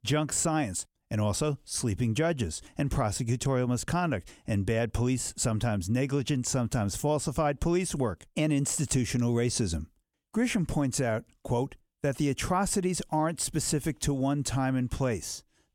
junk science and also sleeping judges and prosecutorial misconduct and bad police sometimes negligent sometimes falsified police work and institutional racism grisham points out quote that the atrocities aren't specific to one time and place